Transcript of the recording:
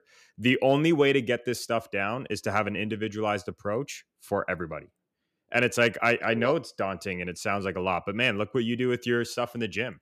The only way to get this stuff down is to have an individualized approach for everybody, and it's like i I know it's daunting and it sounds like a lot, but man, look what you do with your stuff in the gym.